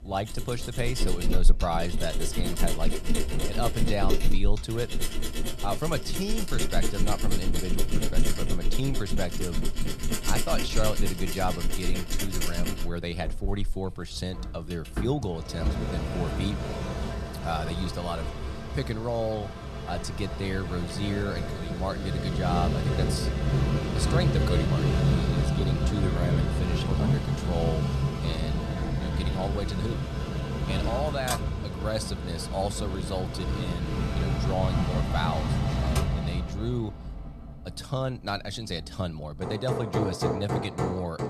like to push the pace. So, it was no surprise that this game had like an up and down feel to it. Uh, from a team perspective, not from an individual perspective, but from a team perspective, I thought Charlotte did a good job of getting to the rim where they had 44% of their field goal attempts within four feet. Uh, they used a lot of pick and roll uh, to get there. Rozier and Cody Martin did a good job. I think that's a strength of Cody Martin is, is getting to the rim and finishing uh-huh. under control and you know, getting all the way to the hoop. And all that aggressiveness also resulted in, you know, drawing more fouls for Charlotte. And they drew a ton, not, I shouldn't say a ton more, but they definitely drew a significant more